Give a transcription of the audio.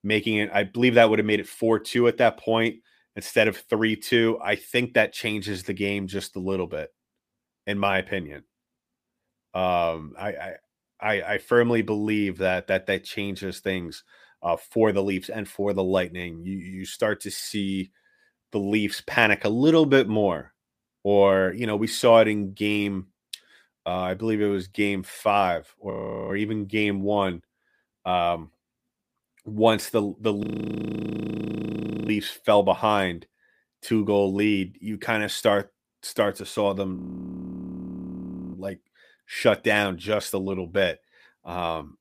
making it, I believe that would have made it four two at that point instead of 3-2 i think that changes the game just a little bit in my opinion um, I, I I firmly believe that that that changes things uh, for the Leafs and for the lightning you, you start to see the Leafs panic a little bit more or you know we saw it in game uh, i believe it was game five or even game one um once the the Leafs fell behind two goal lead, you kind of start start to saw them like shut down just a little bit. Um